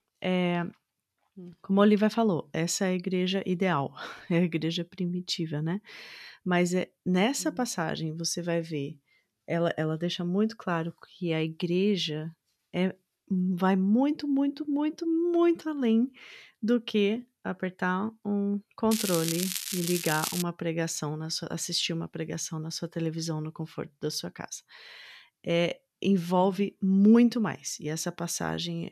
É como a vai falou, essa é a igreja ideal, é a igreja primitiva, né? Mas é, nessa passagem você vai ver, ela, ela deixa muito claro que a igreja é Vai muito, muito, muito, muito além do que apertar um controle e ligar uma pregação na sua, assistir uma pregação na sua televisão no conforto da sua casa. É, envolve muito mais. E essa passagem,